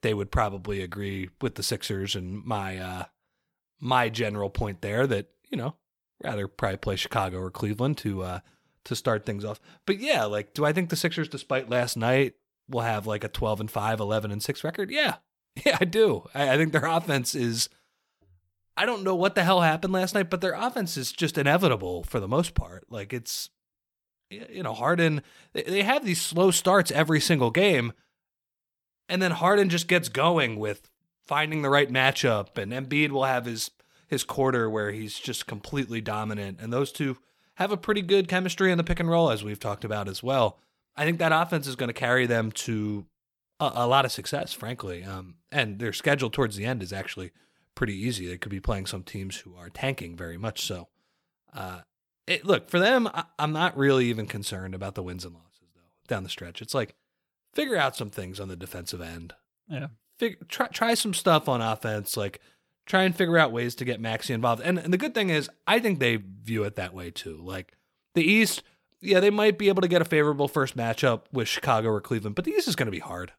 they would probably agree with the Sixers and my uh my general point there that you know rather probably play Chicago or Cleveland to uh to start things off. But yeah, like do I think the Sixers, despite last night, will have like a twelve and 5, 11 and six record? Yeah, yeah, I do. I think their offense is. I don't know what the hell happened last night, but their offense is just inevitable for the most part. Like it's, you know, Harden. They have these slow starts every single game, and then Harden just gets going with finding the right matchup. And Embiid will have his his quarter where he's just completely dominant. And those two have a pretty good chemistry in the pick and roll, as we've talked about as well. I think that offense is going to carry them to a, a lot of success, frankly. Um, and their schedule towards the end is actually pretty easy they could be playing some teams who are tanking very much so uh it, look for them I, I'm not really even concerned about the wins and losses though down the stretch it's like figure out some things on the defensive end yeah Fig- try, try some stuff on offense like try and figure out ways to get Maxi involved and, and the good thing is I think they view it that way too like the East yeah they might be able to get a favorable first matchup with Chicago or Cleveland but the East is going to be hard